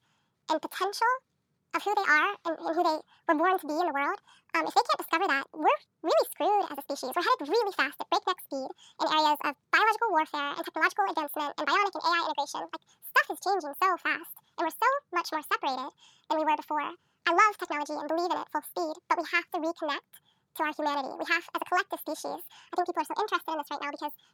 and potential of who they are and, and who they were born to be in the world, um, if they can't discover that, we're really screwed as a species. We're headed really fast at breakneck speed in areas of. Biological warfare and technological advancement and bionic and AI integration, like stuff is changing so fast and we're so much more separated than we were before. I love technology and believe in it full speed, but we have to reconnect to our humanity. We have, as a collective species, I think people are so interested in this right now because